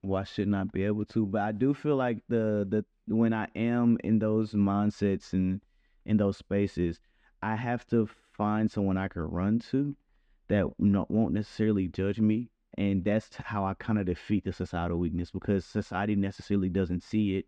why well, should not be able to, but I do feel like the the when I am in those mindsets and in those spaces, I have to find someone I can run to that not, won't necessarily judge me, and that's how I kind of defeat the societal weakness because society necessarily doesn't see it.